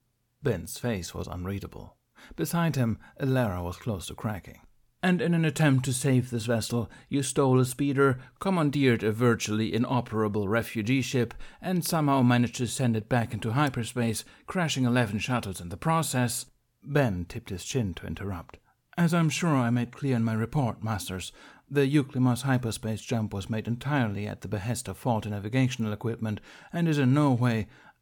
Ben's face was unreadable. Beside him, Lara was close to cracking. And in an attempt to save this vessel, you stole a speeder, commandeered a virtually inoperable refugee ship, and somehow managed to send it back into hyperspace, crashing eleven shuttles in the process. Ben tipped his chin to interrupt. As I'm sure I made clear in my report, masters, the Euclimus hyperspace jump was made entirely at the behest of faulty navigational equipment, and is in no way,